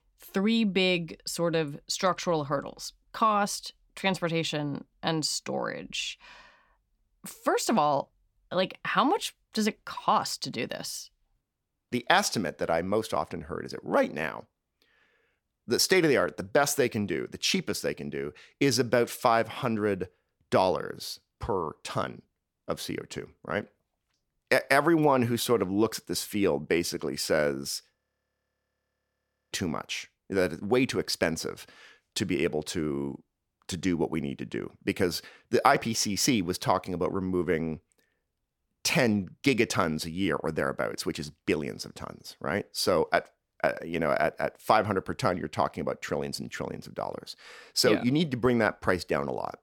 three big sort of structural hurdles, cost, transportation, and storage. First of all, like how much does it cost to do this? the estimate that i most often heard is that right now the state of the art the best they can do the cheapest they can do is about $500 per ton of co2 right everyone who sort of looks at this field basically says too much that it's way too expensive to be able to to do what we need to do because the ipcc was talking about removing 10 gigatons a year or thereabouts which is billions of tons right so at uh, you know at, at 500 per ton you're talking about trillions and trillions of dollars so yeah. you need to bring that price down a lot